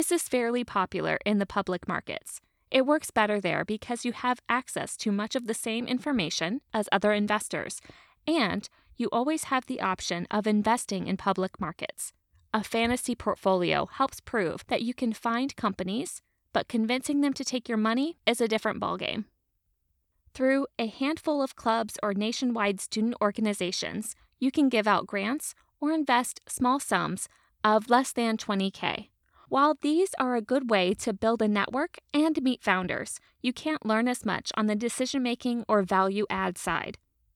is fairly popular in the public markets. It works better there because you have access to much of the same information as other investors, and you always have the option of investing in public markets a fantasy portfolio helps prove that you can find companies but convincing them to take your money is a different ballgame through a handful of clubs or nationwide student organizations you can give out grants or invest small sums of less than 20k while these are a good way to build a network and meet founders you can't learn as much on the decision-making or value-add side